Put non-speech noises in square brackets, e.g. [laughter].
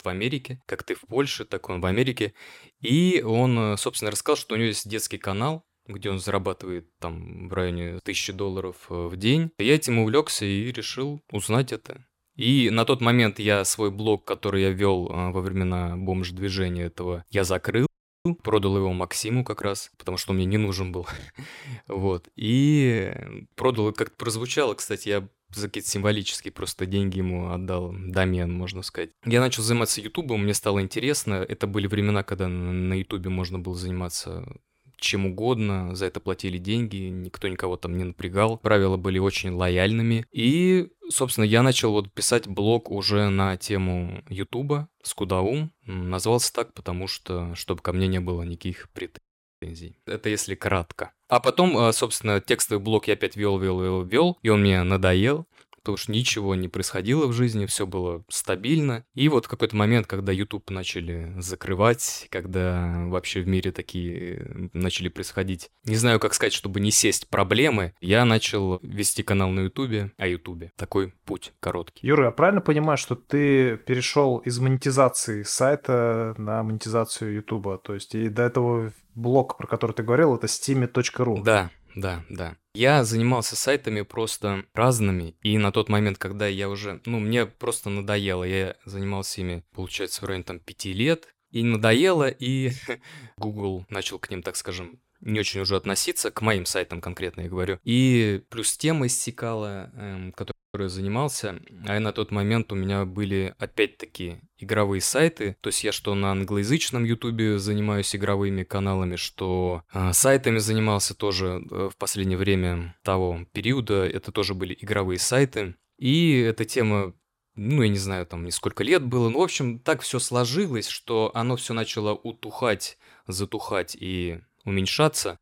в Америке, как ты в Польше, так он в Америке. И он, собственно, рассказал, что у него есть детский канал, где он зарабатывает там в районе 1000 долларов в день. Я этим увлекся и решил узнать это. И на тот момент я свой блог, который я вел во времена бомж-движения этого, я закрыл, продал его Максиму как раз, потому что он мне не нужен был. [laughs] вот. И продал, как прозвучало, кстати, я за какие-то символические просто деньги ему отдал, домен, можно сказать. Я начал заниматься Ютубом, мне стало интересно. Это были времена, когда на Ютубе можно было заниматься чем угодно, за это платили деньги, никто никого там не напрягал, правила были очень лояльными, и... Собственно, я начал вот писать блог уже на тему Ютуба, ум. Назвался так, потому что, чтобы ко мне не было никаких претензий. Это если кратко. А потом, собственно, текстовый блог я опять вел, вел, вел, вел. И он мне надоел потому что ничего не происходило в жизни, все было стабильно. И вот в какой-то момент, когда YouTube начали закрывать, когда вообще в мире такие начали происходить, не знаю, как сказать, чтобы не сесть проблемы, я начал вести канал на YouTube о YouTube. Такой путь короткий. Юра, я правильно понимаю, что ты перешел из монетизации сайта на монетизацию YouTube? То есть и до этого блок, про который ты говорил, это steam.ru. Да, да, да. Я занимался сайтами просто разными, и на тот момент, когда я уже, ну, мне просто надоело, я занимался ими, получается, в районе, там, пяти лет, и надоело, и Google начал к ним, так скажем, не очень уже относиться к моим сайтам, конкретно я говорю. И плюс тема иссякала, эм, я занимался, а я на тот момент у меня были опять-таки игровые сайты. То есть, я что на англоязычном ютубе занимаюсь игровыми каналами, что э, сайтами занимался тоже в последнее время того периода. Это тоже были игровые сайты. И эта тема, ну я не знаю, там несколько лет было, но ну, в общем, так все сложилось, что оно все начало утухать, затухать и уменьшаться